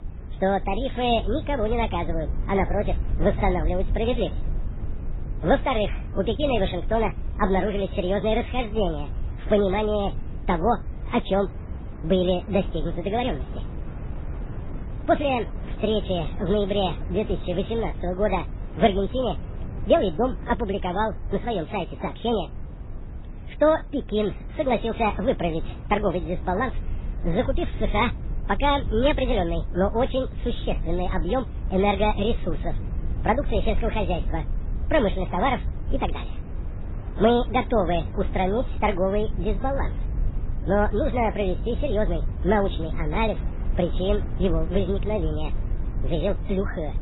что тарифы никого не наказывают, а напротив восстанавливают справедливость. Во-вторых, у Пекина и Вашингтона – обнаружились серьезные расхождения в понимании того, о чем были достигнуты договоренности. После встречи в ноябре 2018 года в Аргентине Белый дом опубликовал на своем сайте сообщение, что Пекин согласился выправить торговый дисбаланс, закупив в США пока неопределенный, но очень существенный объем энергоресурсов, продукции сельского хозяйства, промышленных товаров и так далее. Мы готовы устранить торговый дисбаланс, но нужно провести серьезный научный анализ причин его возникновения, заявил Люха